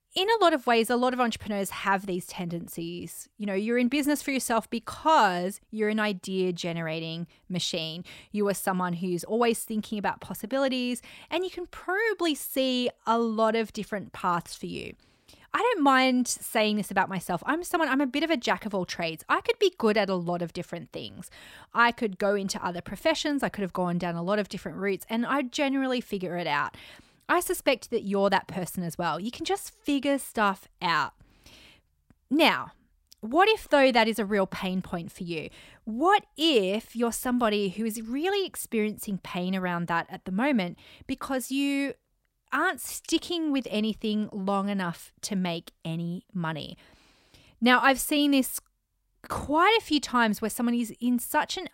in a lot of ways, a lot of entrepreneurs have these tendencies. You know, you're in business for yourself because you're an idea generating machine. You are someone who's always thinking about possibilities, and you can probably see a lot of different paths for you. I don't mind saying this about myself. I'm someone, I'm a bit of a jack of all trades. I could be good at a lot of different things. I could go into other professions. I could have gone down a lot of different routes and I generally figure it out. I suspect that you're that person as well. You can just figure stuff out. Now, what if, though, that is a real pain point for you? What if you're somebody who is really experiencing pain around that at the moment because you? aren't sticking with anything long enough to make any money. Now, I've seen this quite a few times where someone is in such an